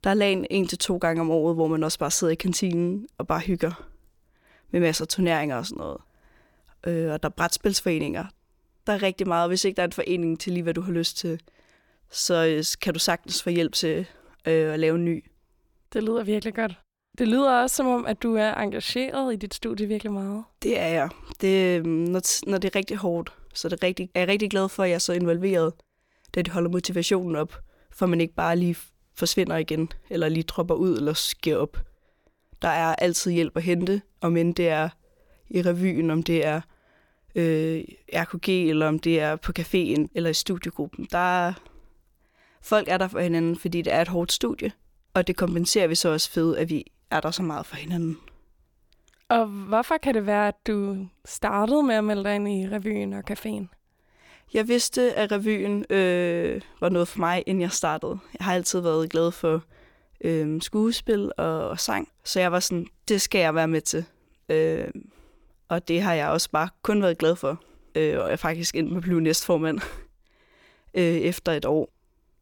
Der er lagen en til to gange om året, hvor man også bare sidder i kantinen og bare hygger med masser af turneringer og sådan noget. Og der er brætspilsforeninger. Der er rigtig meget. Hvis ikke der er en forening til lige, hvad du har lyst til, så kan du sagtens få hjælp til at lave en ny. Det lyder virkelig godt. Det lyder også som om, at du er engageret i dit studie virkelig meget. Det er jeg. Det, når det er rigtig hårdt, så er, er jeg rigtig glad for, at jeg er så involveret, det holder motivationen op for man ikke bare lige forsvinder igen, eller lige dropper ud, eller sker op. Der er altid hjælp at hente, om end det er i revyen, om det er øh, RKG, eller om det er på caféen, eller i studiegruppen. Der er... Folk er der for hinanden, fordi det er et hårdt studie, og det kompenserer vi så også fedt, at vi er der så meget for hinanden. Og hvorfor kan det være, at du startede med at melde dig ind i revyen og caféen? Jeg vidste, at revyen øh, var noget for mig, inden jeg startede. Jeg har altid været glad for øh, skuespil og, og sang, så jeg var sådan, det skal jeg være med til. Øh, og det har jeg også bare kun været glad for. Øh, og jeg er faktisk endt med at blive næstformand øh, efter et år.